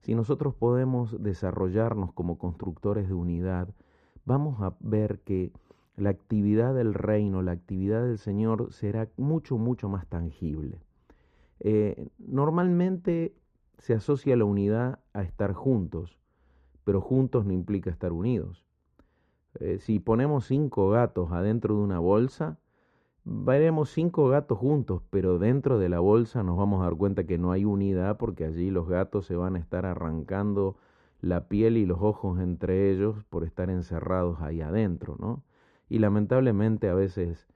si nosotros podemos desarrollarnos como constructores de unidad, vamos a ver que la actividad del reino, la actividad del Señor será mucho, mucho más tangible. Eh, normalmente se asocia la unidad a estar juntos, pero juntos no implica estar unidos. Eh, si ponemos cinco gatos adentro de una bolsa, veremos cinco gatos juntos, pero dentro de la bolsa nos vamos a dar cuenta que no hay unidad porque allí los gatos se van a estar arrancando la piel y los ojos entre ellos por estar encerrados ahí adentro, ¿no? Y lamentablemente a veces